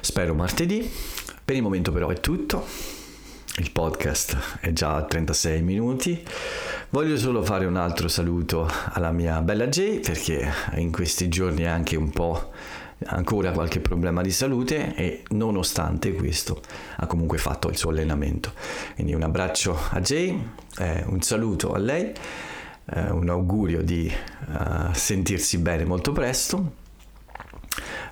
spero martedì. Per il momento però è tutto. Il podcast è già a 36 minuti. Voglio solo fare un altro saluto alla mia bella Jay perché in questi giorni ha anche un po' ancora qualche problema di salute e nonostante questo ha comunque fatto il suo allenamento. Quindi un abbraccio a Jay, eh, un saluto a lei, eh, un augurio di sentirsi bene molto presto